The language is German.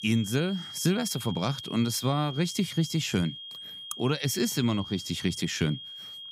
Insel Silvester verbracht und es war richtig, richtig schön. Oder es ist immer noch richtig, richtig schön.